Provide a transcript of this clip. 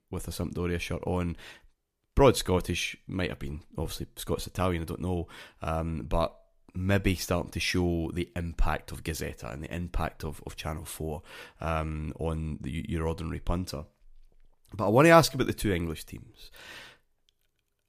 with a Sampdoria shirt on, broad Scottish might have been obviously Scots Italian. I don't know. Um, but maybe start to show the impact of gazetta and the impact of, of channel 4 um, on the, your ordinary punter but i want to ask about the two english teams